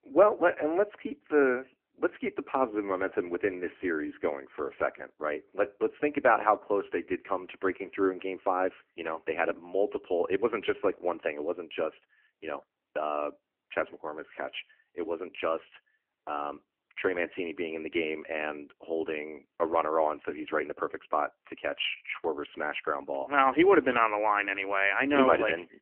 Well, let, and let's keep the let's keep the positive momentum within this series going for a second, right? Let us think about how close they did come to breaking through in Game Five. You know, they had a multiple. It wasn't just like one thing. It wasn't just you know, uh, Chaz McCormick's catch. It wasn't just. Um, trey mancini being in the game and holding a runner on so he's right in the perfect spot to catch Schwarber's smash ground ball now well, he would have been on the line anyway i know he might have like,